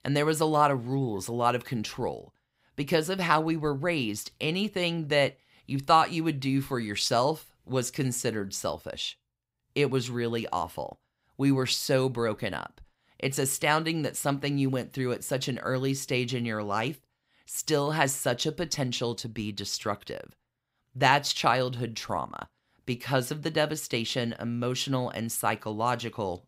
and there was a lot of rules, a lot of control. Because of how we were raised, anything that you thought you would do for yourself was considered selfish. It was really awful. We were so broken up. It's astounding that something you went through at such an early stage in your life still has such a potential to be destructive. That's childhood trauma because of the devastation, emotional and psychological,